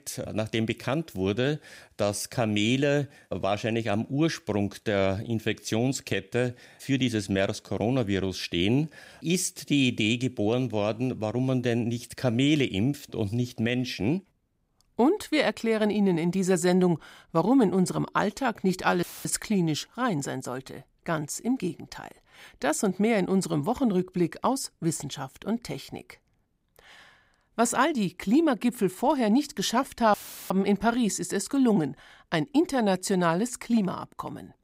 nachdem bekannt wurde, dass Kamele wahrscheinlich am Ursprung der Infektionskette für dieses MERS-Coronavirus stehen, ist die Idee geboren worden, warum man denn nicht Kamele impft und nicht Menschen. Und wir erklären Ihnen in dieser Sendung, warum in unserem Alltag nicht alles klinisch rein sein sollte. Ganz im Gegenteil. Das und mehr in unserem Wochenrückblick aus Wissenschaft und Technik. Was all die Klimagipfel vorher nicht geschafft haben, in Paris ist es gelungen ein internationales Klimaabkommen.